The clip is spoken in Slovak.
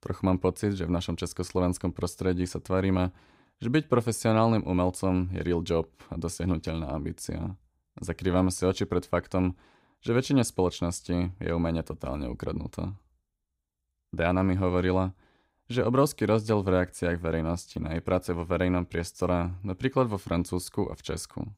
Trochu mám pocit, že v našom československom prostredí sa tvárime, že byť profesionálnym umelcom je real job a dosiahnutelná ambícia. Zakrývame si oči pred faktom, že väčšina spoločnosti je umenie totálne ukradnuté. Diana mi hovorila, že obrovský rozdiel v reakciách verejnosti na jej práce vo verejnom priestore, napríklad vo Francúzsku a v Česku